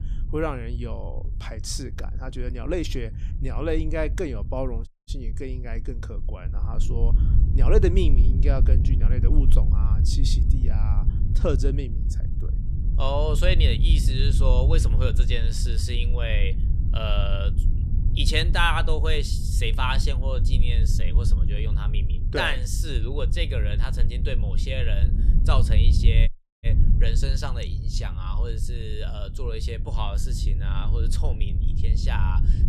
，会让人有排斥感。他觉得鸟类学鸟类应该更有包容性，也更应该更客观。然后他说。鸟类的命名应该要根据鸟类的物种啊、栖息地啊、特征命名才对哦。Oh, 所以你的意思是说，为什么会有这件事？是因为呃，以前大家都会谁发现或纪念谁或什么，就会用它命名對。但是如果这个人他曾经对某些人造成一些人身上的影响啊，或者是呃做了一些不好的事情啊，或者臭名遗天下啊